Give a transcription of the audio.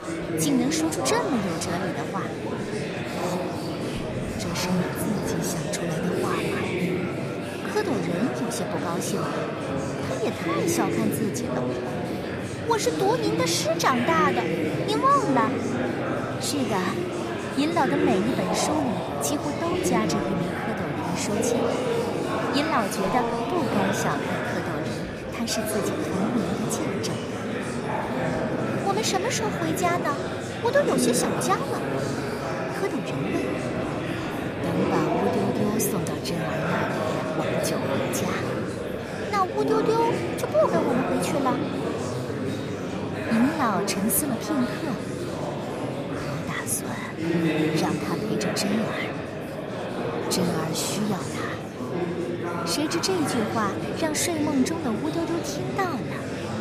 竟能说出这么有哲理的话。这是你自己想出来的话吗？蝌蚪人有些不高兴了，他也太小看自己了。我是读您的诗长大的，您忘了？是的，尹老的每一本书里几乎都夹着一枚蝌蚪,蚪人书签。尹老觉得不该小看蝌蚪,蚪人，他是自己童年的见证。我们什么时候回家呢？我都有些想家了。蝌蚪,蚪人问。等把乌丢丢送到真儿那里，我们就回家。那乌丢丢就不跟我们回去了。尹老沉思了片刻，我打算让他陪着真儿。真儿需要他。谁知这句话让睡梦中的乌丢丢听到了